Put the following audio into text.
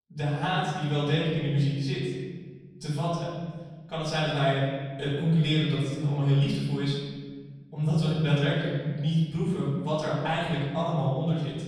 De haat die wel degelijk in die muziek zit, te vatten. Kan het zijn dat wij uh, concluderen dat het heel, allemaal heel liefdevol is, omdat we daadwerkelijk niet proeven wat er eigenlijk allemaal onder zit?